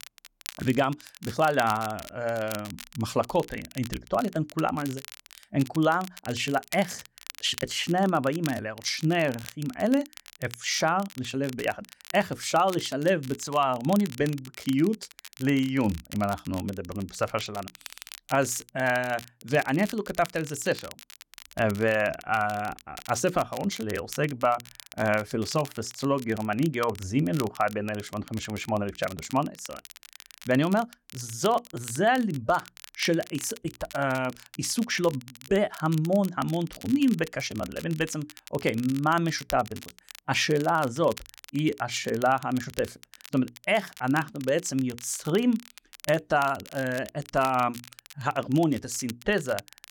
וגם בכלל המחלקות האינטלקטואלית הן כולן על זה הן כולן על שאלה איך ש- את שני המבעים האלה או שני ערכים האלה, אפשר לשלב ביחד איך אפשר לשלב בצורה הרמונית בין בקיאות לעיון אם אנחנו מדברים בשפה שלנו. אז ואני אפילו כתבתי על זה ספר. והספר האחרון שלי עוסק בפילוסופוס וסוציאולוג גרמני גאוב זימל הוא חי בין 1858 ל-1918. ואני אומר, זו, זה הליבה של העיסוק אי, שלו בהמון המון תחומים וקשה מאוד לבין בעצם, אוקיי, מה משותף בין כה? השאלה הזאת היא השאלה המשותפת. זאת אומרת, איך אנחנו בעצם יוצרים את, אה, את ההרמוניה, את הסינתזה,